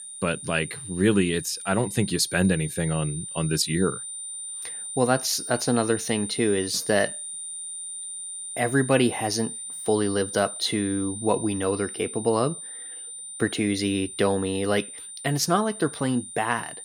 but like really it's, I don't think you spend anything on, on this year. Well, that's, that's another thing too, is that everybody hasn't fully lived up to what we know they're capable of Bertuzzi, Domi, like, and it's not like they're playing bad.